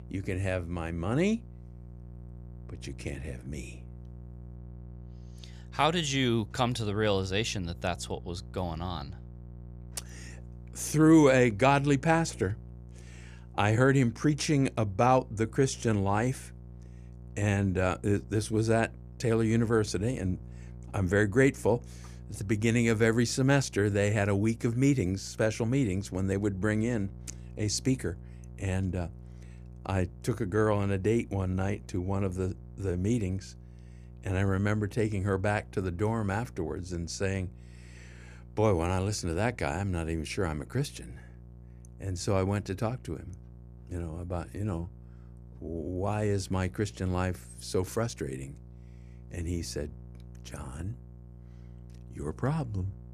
you can have my money, but you can't have me. How did you come to the realization that that's what was going on? Through a godly pastor, I heard him preaching about the Christian life. And uh, this was at Taylor University. And I'm very grateful. At the beginning of every semester, they had a week of meetings, special meetings, when they would bring in a speaker. And uh, I took a girl on a date one night to one of the, the meetings. And I remember taking her back to the dorm afterwards and saying, Boy, when I listen to that guy, I'm not even sure I'm a Christian. And so I went to talk to him, you know, about, you know. Why is my Christian life so frustrating? And he said, John, your problem